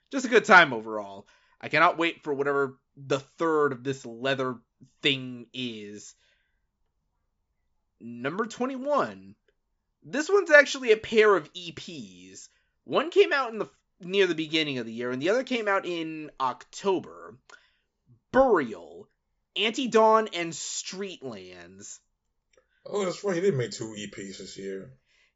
just a good time overall. I cannot wait for whatever the third of this leather thing is. Number twenty-one. This one's actually a pair of EPs. One came out in the near the beginning of the year, and the other came out in October. Burial, Anti Dawn, and Streetlands. Oh, that's funny! They made two EPs this year.